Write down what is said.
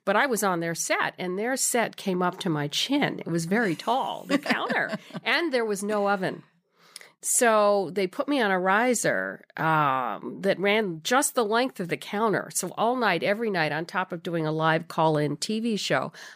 But I was on their set, and their set came up to my chin. It was very tall. The counter, and there was no oven, so they put me on a riser um, that ran just the length of the counter. So all night, every night, on top of doing a live call-in TV show,